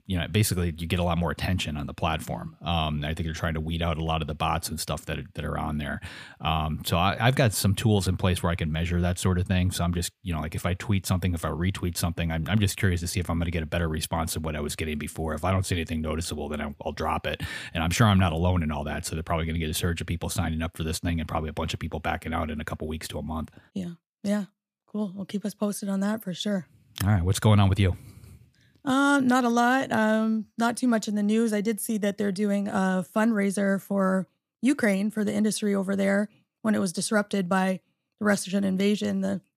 you know, basically, you get a lot more attention on the platform. Um, I think they're trying to weed out a lot of the bots and stuff that are, that are on there. Um, so I, I've got some tools in place where I can measure that sort of thing. So I'm just, you know, like if I tweet something, if I retweet something, I'm, I'm just curious to see if I'm going to get a better response of what I was getting before. If I don't see anything noticeable, then I'll, I'll drop it. And I'm sure I'm not alone in all that. So they're probably going to get a surge of people signing up for this thing, and probably a bunch of people backing out in a couple weeks to a month. Yeah, yeah. Cool. we'll keep us posted on that for sure all right what's going on with you um uh, not a lot um not too much in the news i did see that they're doing a fundraiser for ukraine for the industry over there when it was disrupted by the Russian invasion the